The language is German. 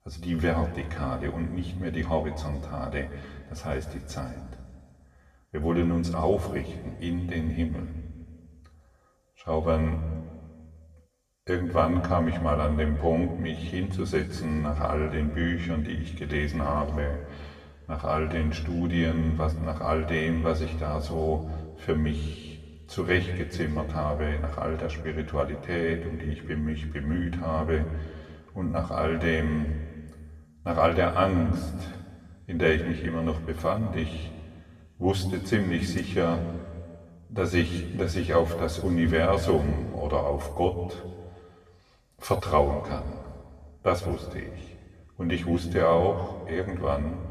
also die vertikale und nicht mehr die horizontale das heißt die zeit wir wollen uns aufrichten in den himmel schau wenn Irgendwann kam ich mal an den Punkt, mich hinzusetzen nach all den Büchern, die ich gelesen habe, nach all den Studien, nach all dem, was ich da so für mich zurechtgezimmert habe, nach all der Spiritualität, um die ich mich bemüht habe und nach all dem, nach all der Angst, in der ich mich immer noch befand. Ich wusste ziemlich sicher, dass ich, dass ich auf das Universum oder auf Gott Vertrauen kann. Das wusste ich. Und ich wusste auch irgendwann,